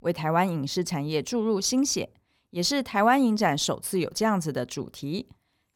为台湾影视产业注入新血，也是台湾影展首次有这样子的主题